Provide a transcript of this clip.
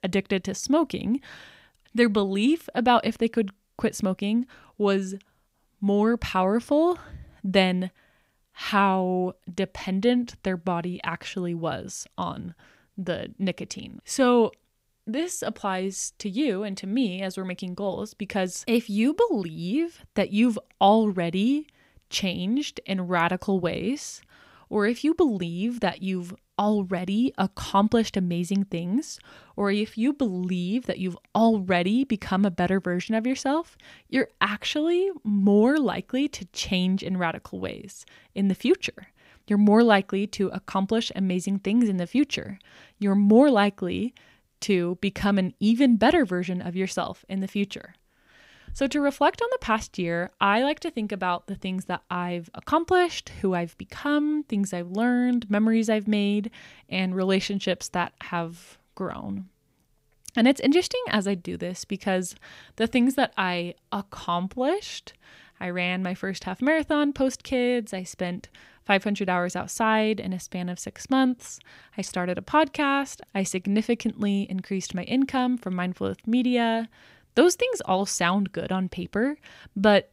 addicted to smoking, their belief about if they could quit smoking was. More powerful than how dependent their body actually was on the nicotine. So, this applies to you and to me as we're making goals because if you believe that you've already changed in radical ways, or if you believe that you've Already accomplished amazing things, or if you believe that you've already become a better version of yourself, you're actually more likely to change in radical ways in the future. You're more likely to accomplish amazing things in the future. You're more likely to become an even better version of yourself in the future. So to reflect on the past year, I like to think about the things that I've accomplished, who I've become, things I've learned, memories I've made, and relationships that have grown. And it's interesting as I do this because the things that I accomplished, I ran my first half marathon post kids. I spent 500 hours outside in a span of six months. I started a podcast. I significantly increased my income from Mindful With media those things all sound good on paper but